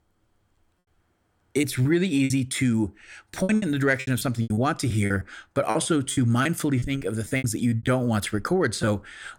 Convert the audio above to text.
it's really easy to point it in the direction of something you want to hear but also to mindfully think of the things that you don't want to record so